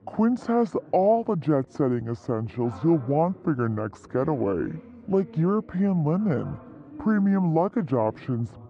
Quince has all the jet setting essentials you'll want for your next getaway, like European linen, premium luggage options,